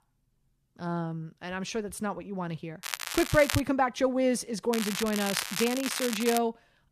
Um, and I'm sure that's not what you want to hear. Quick break. When we come back. Joe Wiz is going to join us. Danny Sergio